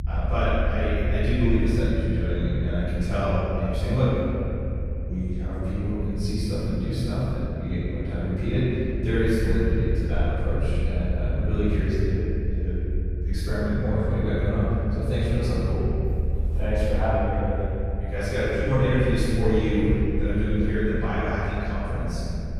but I I do believe the studies you're doing, and I can tell you know, you're saying, look, we have people who can see stuff and do stuff, and we learned how to repeat it. There is validity to that approach, and I'm really curious to to. Experiment more with what you've got going on. So, thanks for doing something cool. Thanks for having me, really. Hey guys, I've got a few more interviews for you that I'm doing here at the Biohacking Conference.